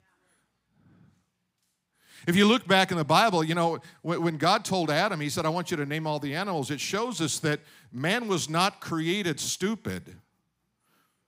If you look back in the Bible, you know, when God told Adam, He said, I want you to name all the animals, it shows us that man was not created stupid.